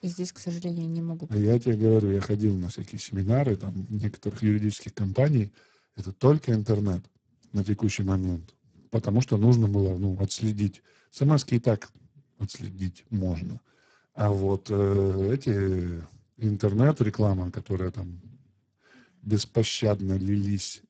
И здесь, к сожалению, не могу. А п待って- я тебе говорю, я ходил на всякие семинары там некоторых юридических компаний. Это только интернет на текущий момент. Потому что нужно было ну, отследить. смс и так отследить можно а вот э, эти интернет реклама которая там беспощадно лились